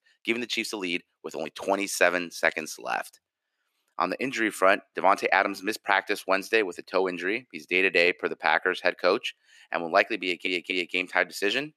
giving the Chiefs the lead with only 27 seconds left. On the injury front, Devontae Adams missed practice Wednesday with a toe injury. He's day-to-day per the Packers' head coach, and will likely be a game tied decision.